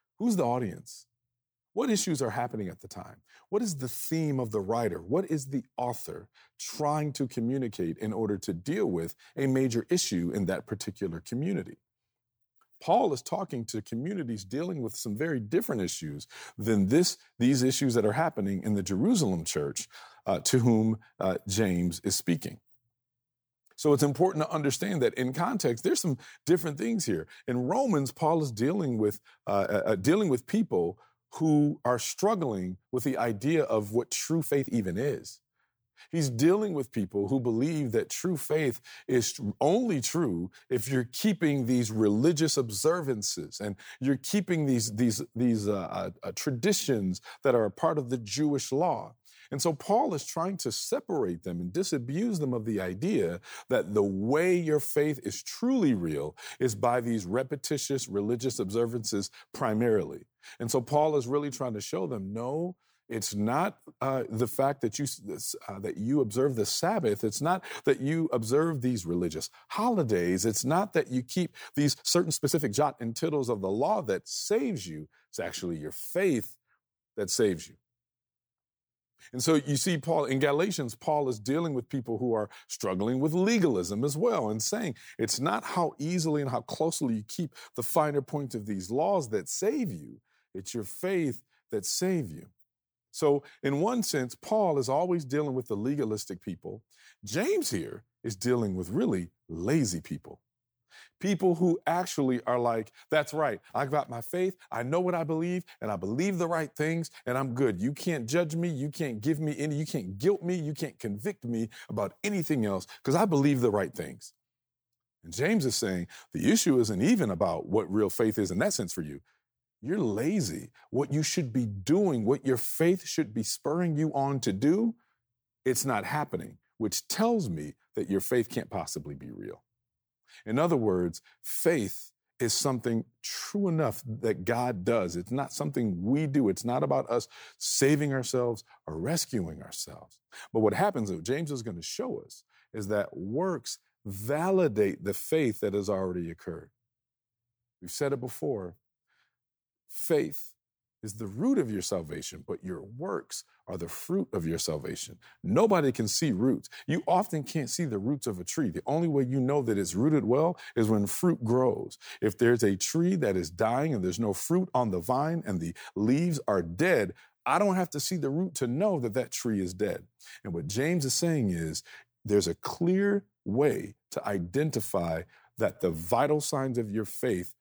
who's the audience? What issues are happening at the time? What is the theme of the writer? What is the author trying to communicate in order to deal with a major issue in that particular community? Paul is talking to communities dealing with some very different issues than this, these issues that are happening in the Jerusalem church uh, to whom uh, James is speaking. So, it's important to understand that in context, there's some different things here. In Romans, Paul is dealing with, uh, uh, dealing with people who are struggling with the idea of what true faith even is. He's dealing with people who believe that true faith is only true if you're keeping these religious observances and you're keeping these, these, these uh, uh, traditions that are a part of the Jewish law. And so Paul is trying to separate them and disabuse them of the idea that the way your faith is truly real is by these repetitious religious observances primarily. And so Paul is really trying to show them, no, it's not uh, the fact that you, uh, that you observe the Sabbath. It's not that you observe these religious holidays. It's not that you keep these certain specific jot and tittles of the law that saves you. It's actually your faith that saves you and so you see paul in galatians paul is dealing with people who are struggling with legalism as well and saying it's not how easily and how closely you keep the finer points of these laws that save you it's your faith that save you so in one sense paul is always dealing with the legalistic people james here is dealing with really lazy people People who actually are like, that's right, I've got my faith, I know what I believe, and I believe the right things, and I'm good. You can't judge me, you can't give me any, you can't guilt me, you can't convict me about anything else because I believe the right things. And James is saying the issue isn't even about what real faith is in that sense for you. You're lazy. What you should be doing, what your faith should be spurring you on to do, it's not happening, which tells me that your faith can't possibly be real. In other words, faith is something true enough that God does. It's not something we do. It's not about us saving ourselves or rescuing ourselves. But what happens, what James is going to show us, is that works validate the faith that has already occurred. We've said it before. faith. Is the root of your salvation, but your works are the fruit of your salvation. Nobody can see roots. You often can't see the roots of a tree. The only way you know that it's rooted well is when fruit grows. If there's a tree that is dying and there's no fruit on the vine and the leaves are dead, I don't have to see the root to know that that tree is dead. And what James is saying is there's a clear way to identify that the vital signs of your faith